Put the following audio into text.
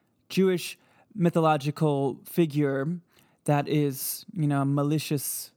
Jewish mythological figure that is, you know, a malicious